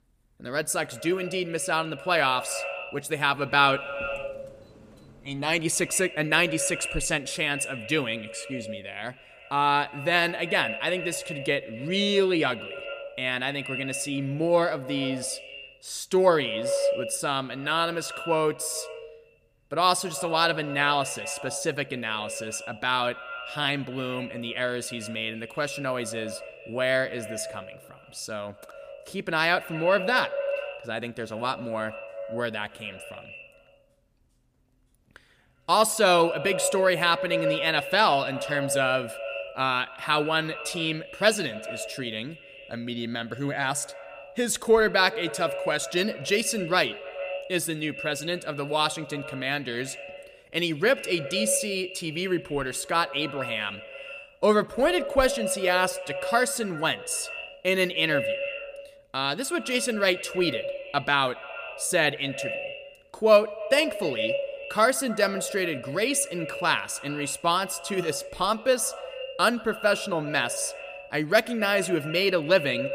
and the Red Sox do indeed miss out in the playoffs, which they have about a, 96, a 96% a ninety-six chance of doing, excuse me there. Uh, then again, I think this could get really ugly. And I think we're going to see more of these stories with some anonymous quotes, but also just a lot of analysis, specific analysis about Heim Bloom and the errors he's made. And the question always is where is this coming from? So. Keep an eye out for more of that because I think there's a lot more where that came from. Also, a big story happening in the NFL in terms of uh, how one team president is treating a media member who asked his quarterback a tough question. Jason Wright is the new president of the Washington Commanders, and he ripped a DC TV reporter, Scott Abraham, over pointed questions he asked to Carson Wentz in an interview. Uh, this is what Jason Wright tweeted about said interview. Quote Thankfully, Carson demonstrated grace in class in response to this pompous, unprofessional mess. I recognize you have made a living